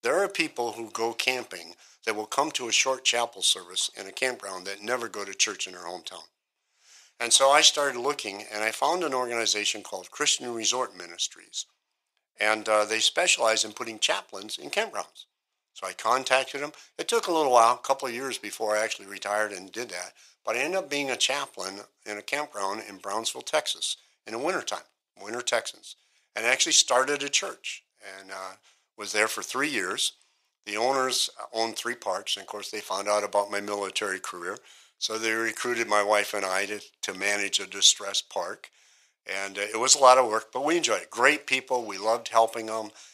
There are people who go camping that will come to a short chapel service in a campground that never go to church in their hometown. And so I started looking, and I found an organization called Christian Resort Ministries. And uh, they specialize in putting chaplains in campgrounds. So I contacted them. It took a little while, a couple of years before I actually retired and did that. But I ended up being a chaplain in a campground in Brownsville, Texas, in the wintertime, winter Texans. And I actually started a church and uh, was there for three years. The owners owned three parks. And of course, they found out about my military career. So they recruited my wife and I to, to manage a distressed park and uh, it was a lot of work but we enjoyed it great people we loved helping them